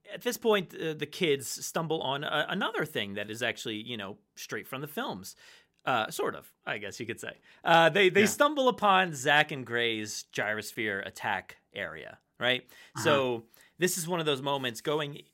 at this point, uh, the kids stumble on uh, another thing that is actually, you know, straight from the films, uh, sort of, I guess you could say. Uh, they they yeah. stumble upon Zach and Gray's gyrosphere attack area right uh-huh. so this is one of those moments going